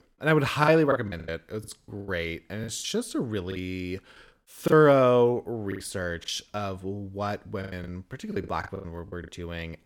and i would highly recommend it it's great and it's just a really Thorough research of what women, particularly black women, were, were doing